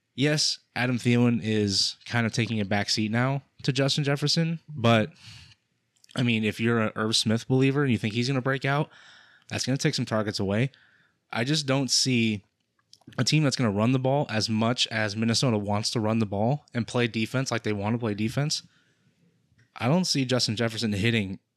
yes, Adam Thielen is kind of taking a back seat now to Justin Jefferson, but I mean, if you're an Herb Smith believer and you think he's gonna break out, that's gonna take some targets away. I just don't see a team that's gonna run the ball as much as Minnesota wants to run the ball and play defense like they want to play defense. I don't see Justin Jefferson hitting